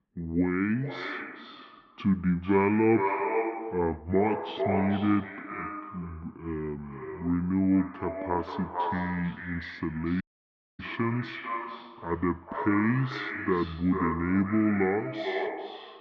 ways to develop uh, much needed uh, um, renewal capacity installations at a pace that would enable us